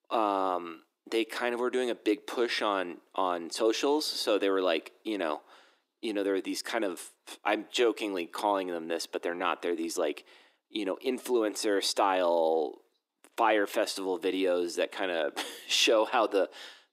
Um, they kind of were doing a big push on on socials, so they were like, you know, you know, there are these kind of, I'm jokingly calling them this, but they're not. They're these like, you know, influencer style fire festival videos that kind of show how the